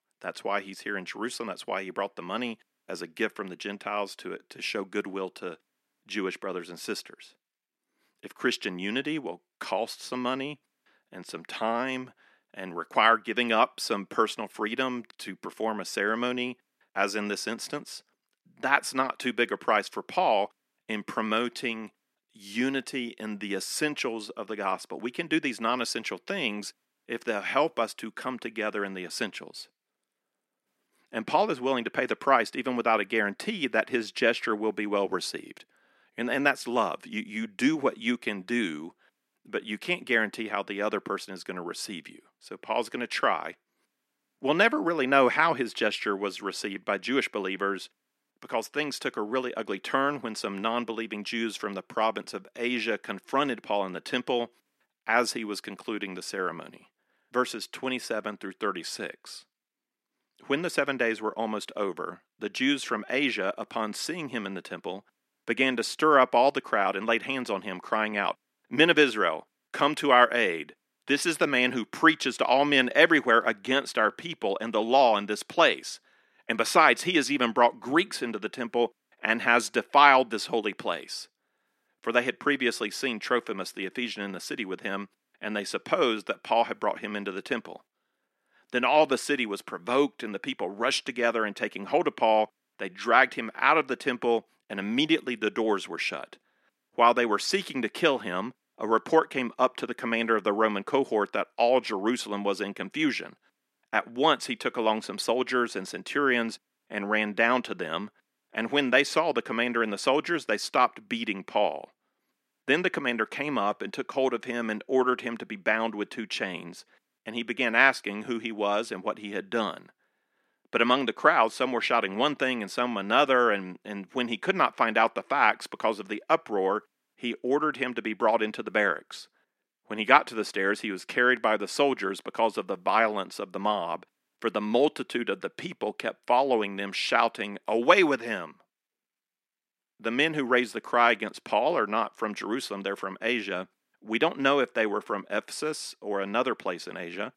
That's why he's here in Jerusalem, that's why he brought the money as a gift from the Gentiles to it, to show goodwill to Jewish brothers and sisters. If Christian unity will cost some money and some time and require giving up some personal freedom to perform a ceremony as in this instance, that's not too big a price for Paul in promoting Unity in the essentials of the gospel. We can do these non essential things if they'll help us to come together in the essentials. And Paul is willing to pay the price, even without a guarantee, that his gesture will be well received. And, and that's love. You, you do what you can do, but you can't guarantee how the other person is going to receive you. So Paul's going to try. We'll never really know how his gesture was received by Jewish believers. Because things took a really ugly turn when some non believing Jews from the province of Asia confronted Paul in the temple as he was concluding the ceremony. Verses 27 through 36. When the seven days were almost over, the Jews from Asia, upon seeing him in the temple, began to stir up all the crowd and laid hands on him, crying out, Men of Israel, come to our aid. This is the man who preaches to all men everywhere against our people and the law in this place. And besides, he has even brought Greeks into the temple, and has defiled this holy place. For they had previously seen Trophimus the Ephesian in the city with him, and they supposed that Paul had brought him into the temple. Then all the city was provoked, and the people rushed together, and taking hold of Paul, they dragged him out of the temple, and immediately the doors were shut. While they were seeking to kill him, a report came up to the commander of the Roman cohort that all Jerusalem was in confusion. At once he took along some soldiers and centurions and ran down to them. And when they saw the commander and the soldiers, they stopped beating Paul. Then the commander came up and took hold of him and ordered him to be bound with two chains. And he began asking who he was and what he had done. But among the crowd, some were shouting one thing and some another. And, and when he could not find out the facts because of the uproar, he ordered him to be brought into the barracks. When he got to the stairs he was carried by the soldiers because of the violence of the mob for the multitude of the people kept following them shouting away with him the men who raised the cry against paul are not from jerusalem they're from asia we don't know if they were from ephesus or another place in asia